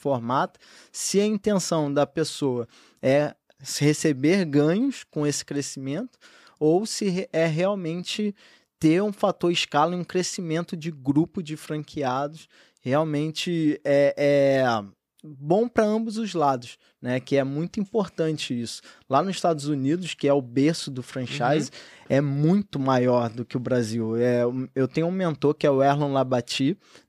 formata. Se a intenção da pessoa é receber ganhos com esse crescimento ou se é realmente. Ter um fator escala e um crescimento de grupo de franqueados realmente é. é bom para ambos os lados, né? Que é muito importante isso. Lá nos Estados Unidos, que é o berço do franchise, é muito maior do que o Brasil. É, eu tenho um mentor que é o Erlon Labati,